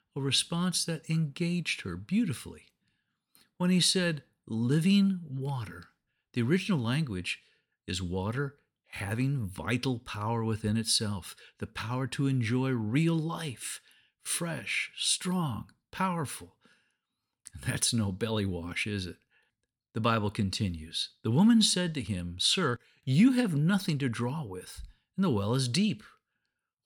a response that engaged her beautifully. When he said, living water, the original language is water. Having vital power within itself, the power to enjoy real life, fresh, strong, powerful. That's no belly wash, is it? The Bible continues The woman said to him, Sir, you have nothing to draw with, and the well is deep.